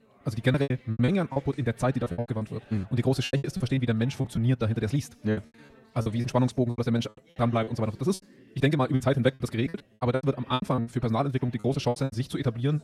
Also die generelle Menge an Output in der Zeit, die dafür aufgewandt wird. Mhm. Und die große Schwäche ist zu verstehen, wie der Mensch funktioniert, dahinter, der es liest. Yeah. Also, wie ist ein Spannungsbogen so, dass der Mensch ad- dran bleibt und so weiter. Das ist. Ich denke mal, über die Zeit hinweg wird das geregelt, aber das wird am Anfang für Personalentwicklung die große Chance sein, sich zu etablieren